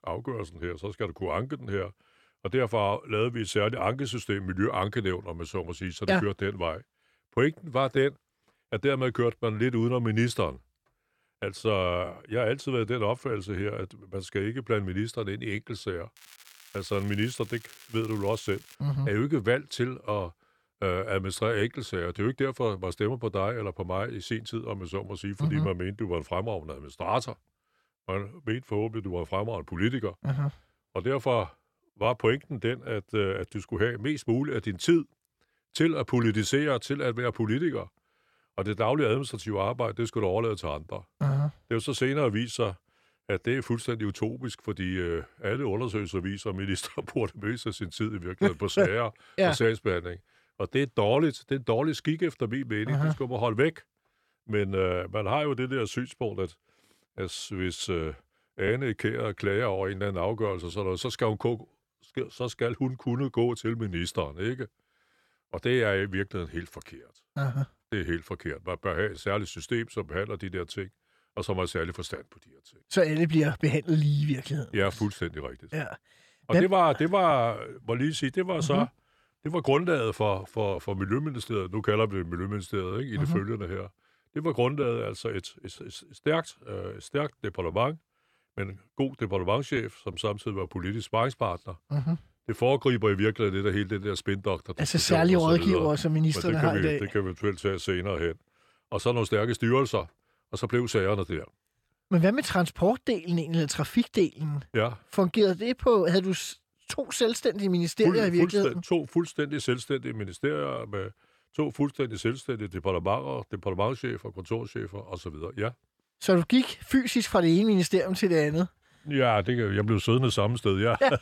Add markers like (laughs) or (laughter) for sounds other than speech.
afgørelsen her, så skal du kunne anke den her. Og derfor lavede vi et særligt ankesystem, miljø med så sige så det ja. kørte den vej. Pointen var den, at dermed kørte man lidt udenom ministeren. Altså, jeg har altid været den opfattelse her, at man skal ikke blande ministeren ind i enkeltsager. Altså, en minister, det ved du også selv, mm-hmm. er jo ikke valgt til at øh, administrere enkeltsager. Det er jo ikke derfor, man stemmer på dig eller på mig i sin tid, om med så må sige, fordi mm-hmm. man mente, du var en fremragende administrator. Man mente forhåbentlig, du var en fremragende politiker. Mm-hmm. Og derfor var pointen den, at, øh, at du skulle have mest muligt af din tid til at politisere, til at være politiker. Og det daglige administrative arbejde, det skulle du overlade til andre. Uh-huh. Det er jo så senere at vise sig, at det er fuldstændig utopisk, fordi øh, alle undersøgelser viser, at ministeren bruger det mødes af sin tid i virkeligheden på sager (laughs) yeah. og sagsbehandling. Og det er dårligt. Det er en skik efter min mening. Uh-huh. Du skal må holde væk. Men øh, man har jo det der synspunkt, at, at hvis øh, Anne klager over en eller anden afgørelse, noget, så skal hun kugle så skal hun kunne gå til ministeren, ikke? Og det er i virkeligheden helt forkert. Aha. Det er helt forkert. Man bør have et særligt system, som behandler de der ting, og som har særlig forstand på de her ting. Så alle bliver behandlet lige i virkeligheden? Ja, fuldstændig rigtigt. Ja. Den... Og det var, det var, må lige sige, det var uh-huh. så det var grundlaget for, for, for Miljøministeriet, nu kalder vi det Miljøministeriet ikke? i det uh-huh. følgende her, det var grundlaget altså et, et, et, stærkt, et stærkt departement, en god departementchef, som samtidig var politisk sparringspartner. Uh-huh. Det foregriber i virkeligheden lidt af hele det der spændokter. Altså særlige rådgiver, som ministeren har kan vi, i dag. Det kan vi eventuelt tage senere hen. Og så nogle stærke styrelser. Og så blev sagerne der. Men hvad med transportdelen egentlig, eller trafikdelen? Ja. Fungerede det på, havde du to selvstændige ministerier Fuld, i virkeligheden? Fuldstændig, to fuldstændig selvstændige ministerier med to fuldstændig selvstændige departementer, departementchefer, og og så osv. Ja. Så du gik fysisk fra det ene ministerium til det andet? Ja, det jeg blev siddende samme sted, ja.